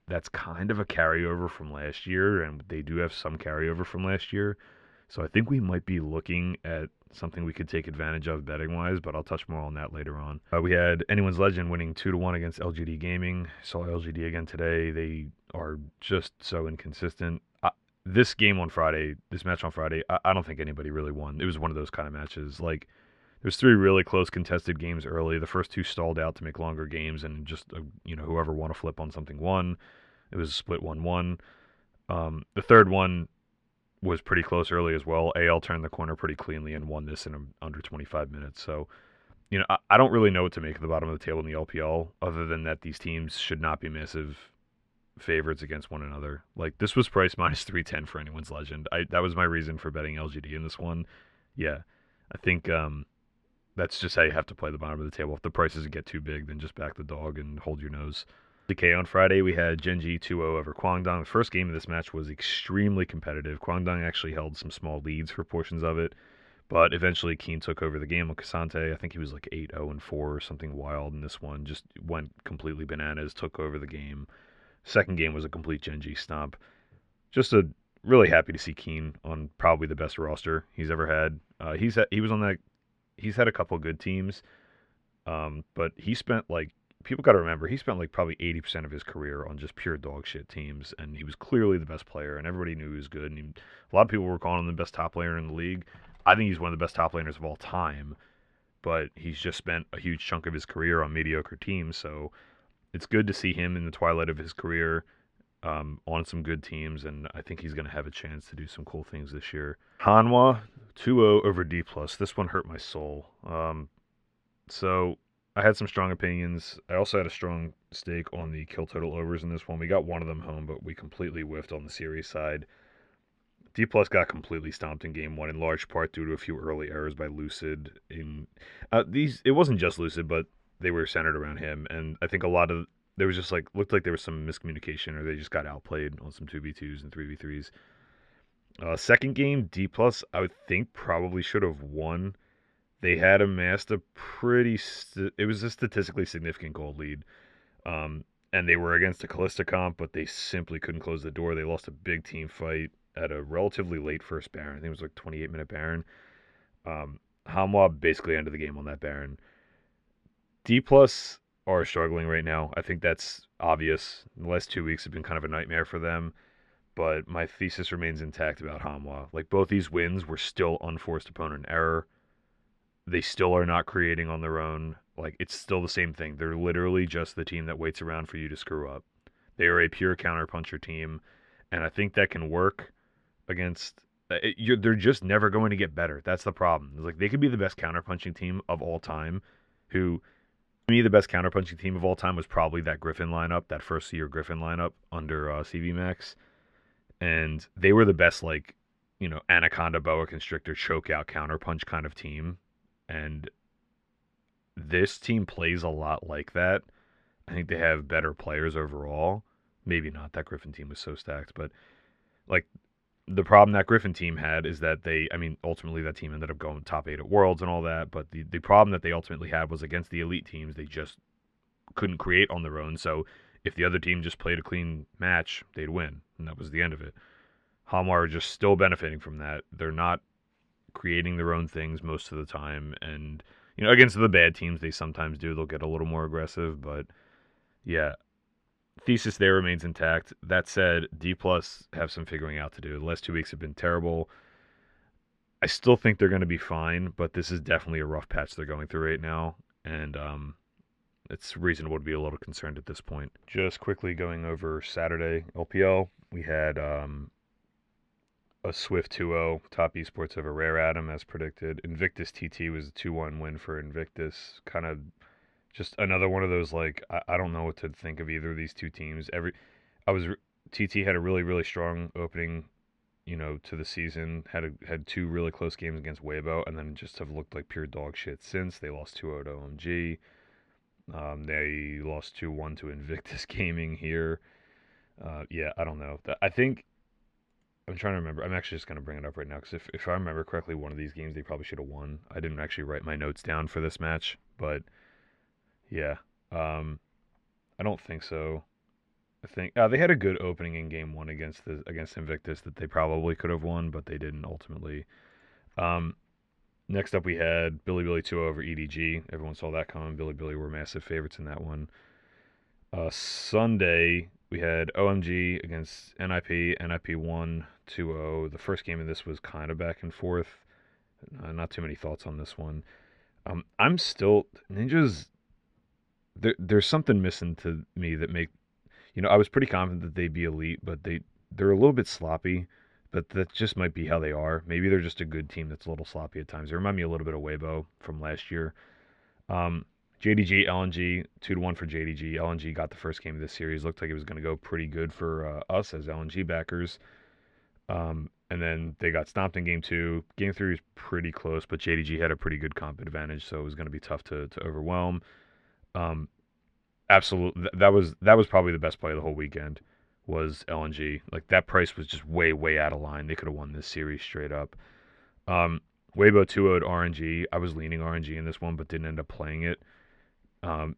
that's kind of a carryover from last year and they do have some carryover from last year so i think we might be looking at Something we could take advantage of betting wise, but I'll touch more on that later on. Uh, we had anyone's legend winning two to one against LGD Gaming. Saw LGD again today. They are just so inconsistent. I, this game on Friday, this match on Friday, I, I don't think anybody really won. It was one of those kind of matches. Like there was three really close contested games early. The first two stalled out to make longer games, and just uh, you know whoever won a flip on something won. It was a split one one. Um, the third one was pretty close early as well al turned the corner pretty cleanly and won this in under 25 minutes so you know i don't really know what to make of the bottom of the table in the lpl other than that these teams should not be massive favorites against one another like this was price minus 310 for anyone's legend i that was my reason for betting lgd in this one yeah i think um that's just how you have to play the bottom of the table if the prices get too big then just back the dog and hold your nose Okay, on Friday. We had Genji 2-0 over Kwang Dong. The first game of this match was extremely competitive. Kwang Dong actually held some small leads for portions of it, but eventually Keen took over the game. with Kasante. I think he was like eight zero and four or something wild, in this one just went completely bananas. Took over the game. Second game was a complete Genji stomp. Just a really happy to see Keen on probably the best roster he's ever had. Uh, he's he was on that. He's had a couple good teams, um, but he spent like. People got to remember, he spent like probably 80% of his career on just pure dog shit teams, and he was clearly the best player, and everybody knew he was good. And he, A lot of people were calling him the best top player in the league. I think he's one of the best top laners of all time, but he's just spent a huge chunk of his career on mediocre teams. So it's good to see him in the twilight of his career um, on some good teams, and I think he's going to have a chance to do some cool things this year. Hanwa, 2 0 over D. plus. This one hurt my soul. Um, so. I had some strong opinions. I also had a strong stake on the kill total overs in this one. We got one of them home, but we completely whiffed on the series side. D plus got completely stomped in game one, in large part due to a few early errors by Lucid. In uh, these, it wasn't just Lucid, but they were centered around him. And I think a lot of there was just like looked like there was some miscommunication, or they just got outplayed on some two v twos and three v threes. Second game, D plus, I would think probably should have won. They had amassed a pretty. St- it was a statistically significant gold lead, um, and they were against a Calista comp, but they simply couldn't close the door. They lost a big team fight at a relatively late first baron. I think it was like twenty-eight minute baron. Um, Hamwa basically ended the game on that baron. D plus are struggling right now. I think that's obvious. In the last two weeks have been kind of a nightmare for them. But my thesis remains intact about Hamwa. Like both these wins were still unforced opponent error. They still are not creating on their own. Like, it's still the same thing. They're literally just the team that waits around for you to screw up. They are a pure counterpuncher team. And I think that can work against, it, you're, they're just never going to get better. That's the problem. It's like they could be the best counterpunching team of all time. Who, to me, the best counterpunching team of all time was probably that Griffin lineup, that first year Griffin lineup under uh, CVMAX. And they were the best, like, you know, anaconda boa constrictor chokeout, out counterpunch kind of team. And this team plays a lot like that. I think they have better players overall. Maybe not that Griffin team was so stacked, but like the problem that Griffin team had is that they, I mean, ultimately that team ended up going top eight at Worlds and all that. But the, the problem that they ultimately had was against the elite teams, they just couldn't create on their own. So if the other team just played a clean match, they'd win. And that was the end of it. Hamar are just still benefiting from that. They're not. Creating their own things most of the time. And, you know, against the bad teams, they sometimes do. They'll get a little more aggressive. But, yeah, thesis there remains intact. That said, D plus have some figuring out to do. The last two weeks have been terrible. I still think they're going to be fine, but this is definitely a rough patch they're going through right now. And, um, it's reasonable to be a little concerned at this point. Just quickly going over Saturday LPL, we had, um, a swift 2 top esports of a rare atom as predicted invictus tt was a 2-1 win for invictus kind of just another one of those like I-, I don't know what to think of either of these two teams every i was tt had a really really strong opening you know to the season had a, had two really close games against weibo and then just have looked like pure dog shit since they lost 2-0 to omg um they lost 2-1 to invictus gaming here uh yeah i don't know i think I'm trying to remember. I'm actually just gonna bring it up right now because if, if I remember correctly, one of these games they probably should have won. I didn't actually write my notes down for this match, but yeah, um, I don't think so. I think uh, they had a good opening in game one against the, against Invictus that they probably could have won, but they didn't ultimately. Um, next up, we had Billy Billy two over EDG. Everyone saw that coming. Billy Billy were massive favorites in that one. Uh, Sunday. We had OMG against NIP, NIP 1-2-0. The first game of this was kind of back and forth. Uh, not too many thoughts on this one. Um, I'm still – Ninjas, there, there's something missing to me that make – you know, I was pretty confident that they'd be elite, but they, they're they a little bit sloppy, but that just might be how they are. Maybe they're just a good team that's a little sloppy at times. They remind me a little bit of Weibo from last year. Um. JDG LNG two to one for JDG LNG got the first game of this series looked like it was going to go pretty good for uh, us as LNG backers, um, and then they got stomped in game two. Game three was pretty close, but JDG had a pretty good comp advantage, so it was going to be tough to, to overwhelm. Um, absolutely, th- that was that was probably the best play of the whole weekend. Was LNG like that price was just way way out of line? They could have won this series straight up. Um, Weibo two owed RNG. I was leaning RNG in this one, but didn't end up playing it